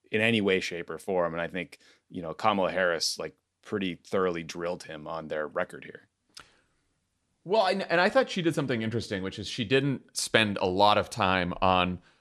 in any way, shape, or form. And I think, you know, Kamala Harris like pretty thoroughly drilled him on their record here. Well, and I thought she did something interesting, which is she didn't spend a lot of time on